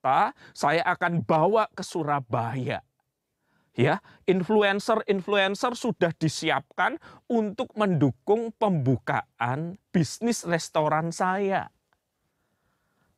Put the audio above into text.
Saya akan bawa ke Surabaya. Ya, influencer-influencer sudah disiapkan untuk mendukung pembukaan bisnis restoran saya.